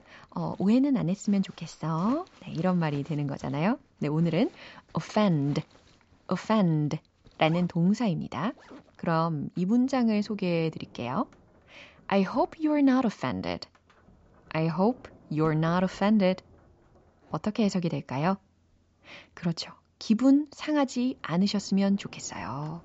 어, 오해는 안 했으면 좋겠어. 네. 이런 말이 되는 거잖아요. 네. 오늘은 offend, offend 라는 동사입니다. 그럼, 이 문장을 소개해 드릴게요. I hope, you're not offended. I hope you're not offended. 어떻게 해석이 될까요? 그렇죠. 기분 상하지 않으셨으면 좋겠어요.